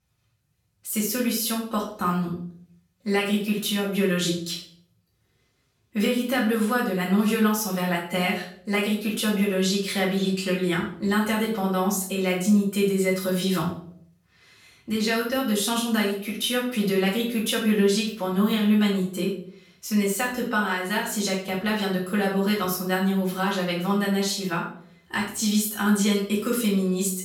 Ces solutions portent un nom. L'agriculture biologique. Véritable voie de la non-violence envers la terre, l'agriculture biologique réhabilite le lien, l'interdépendance et la dignité des êtres vivants. Déjà auteur de Changeons d'agriculture puis de l'agriculture biologique pour nourrir l'humanité, ce n'est certes pas un hasard si Jacques Kapla vient de collaborer dans son dernier ouvrage avec Vandana Shiva, activiste indienne écoféministe